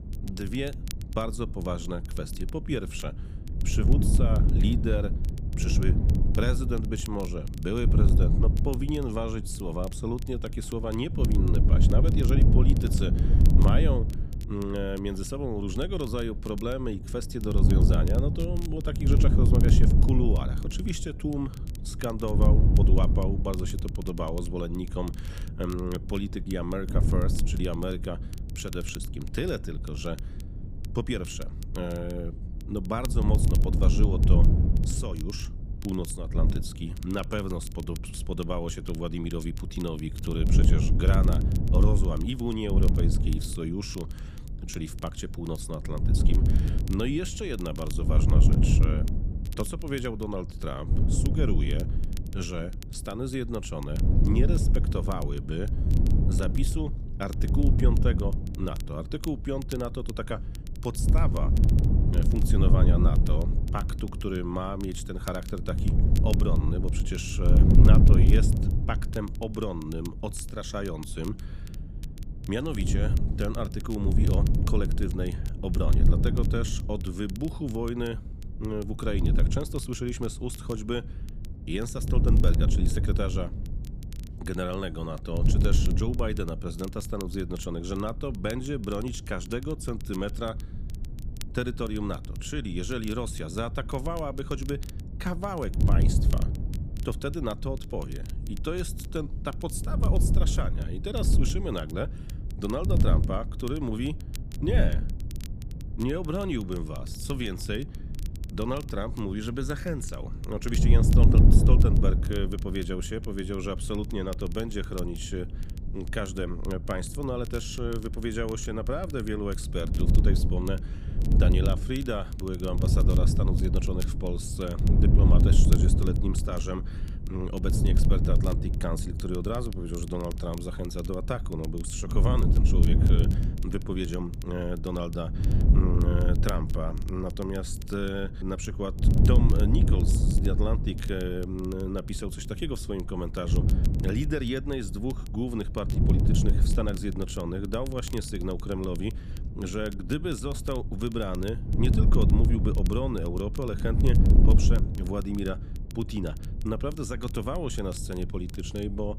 dwie bardzo poważne kwestie. Po pierwsze, przywódca, lider, przyszły prezydent być może, były prezydent, no powinien ważyć słowa. Absolutnie takie słowa nie powinny paść, nawet jeżeli politycy mają. Między sobą różnego rodzaju problemy i kwestie do rozwiązania, no to o takich rzeczach rozmawia się w kuluarach. Oczywiście tłum skandował, podłapał, bardzo się to podobało zwolennikom polityki America First, czyli Ameryka przede wszystkim. Tyle tylko, że po pierwsze, no bardzo mocno podważyło to sojusz północnoatlantycki, na pewno spod- spodobało się to Władimirowi Putinowi, który przecież gra na rozłam i w Unii Europejskiej, i w sojuszu. Czyli w pakcie północnoatlantyckim. No i jeszcze jedna bardzo ważna rzecz. To, co powiedział Donald Trump, sugeruje, że Stany Zjednoczone nie respektowałyby zapisu artykułu 5 NATO. Artykuł 5 NATO to taka podstawa funkcjonowania NATO, paktu, który ma mieć ten charakter taki obronny, bo przecież NATO jest paktem obronnym, odstraszającym. Mianowicie ten artykuł mówi o kolektywnej obronie. Dlatego też od wybuchu wojny w Ukrainie, tak często słyszeliśmy z ust choćby Jensa Stoltenberga, czyli sekretarza generalnego NATO, czy też Joe Bidena, prezydenta Stanów Zjednoczonych, że NATO będzie bronić każdego centymetra terytorium NATO. Czyli jeżeli Rosja zaatakowałaby choćby kawałek państwa, to wtedy NATO odpowie. I to jest ten, ta podstawa odstraszania. I teraz słyszymy nagle. Donalda Trumpa, który mówi: Nie, nie obroniłbym was. Co więcej, Donald Trump mówi, żeby zachęcał. Oczywiście, Jan Stoltenberg wypowiedział się, powiedział, że absolutnie na to będzie chronić każde państwo, no ale też wypowiedziało się naprawdę wielu ekspertów. Tutaj wspomnę. Daniela Frida, byłego ambasadora Stanów Zjednoczonych w Polsce, dyplomata z 40-letnim stażem, obecnie eksperta Atlantic Council, który od razu powiedział, że Donald Trump zachęca do ataku. No, był zszokowany tym człowiek wypowiedzią Donalda. Trumpa. Natomiast na przykład Tom Nichols z The Atlantic napisał coś takiego w swoim komentarzu. Lider jednej z dwóch głównych partii politycznych w Stanach Zjednoczonych dał właśnie sygnał Kremlowi, że gdyby został wybrany, nie tylko odmówiłby obrony Europy, ale chętnie poprze Władimira Putina. Naprawdę zagotowało się na scenie politycznej, bo